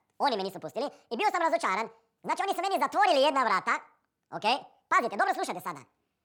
Oni me nisu so pustili i bio sam razočaran. Znači, oni su so meni zatvorili jedna vrata, ok? Pazite, dobro slušate sada.